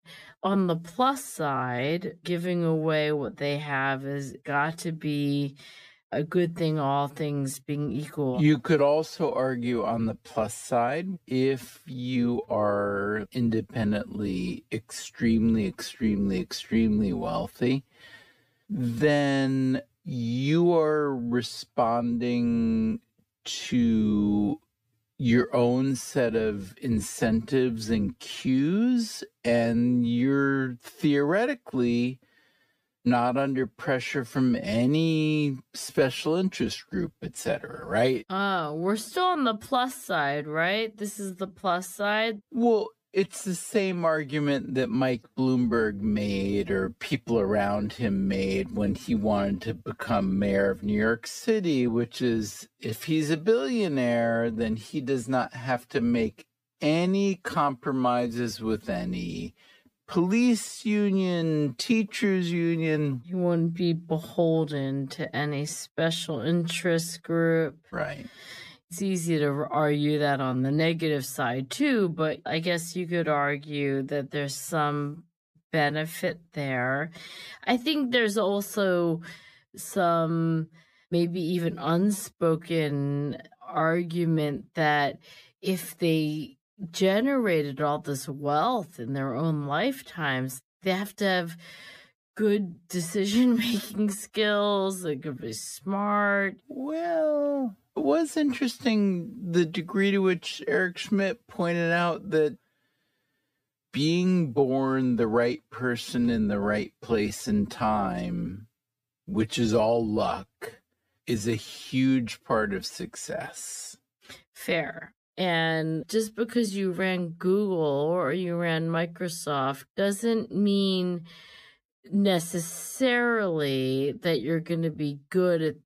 On the plus side, giving away what they have has got to be a good thing all things being equal. You could also argue on the Plus side, if you are independently extremely, extremely, extremely wealthy, then you are responding to your own set of incentives and cues, and you're theoretically not under pressure from any special interest group, et cetera, right? Oh, uh, we're still on the plus side, right? This is the plus side. Well, it's the same argument that Mike Bloomberg made or people around him made when he wanted to become mayor of New York City, which is if he's a billionaire, then he does not have to make any compromises with any police union, teachers union. He wouldn't be beholden to any special interest group. Right. It's easy to argue that on the negative side, too. But I guess you could argue that there's some Benefit there. I think there's also some, maybe even unspoken, argument that if they generated all this wealth in their own lifetimes, they have to have good decision-making skills. They could be smart. Well, it was interesting the degree to which Eric Schmidt pointed out that being born the right person in the right place in time, which is all luck, is a huge part of success. Fair. And just because you ran Google or you ran Microsoft doesn't mean. Necessarily, that you're going to be good at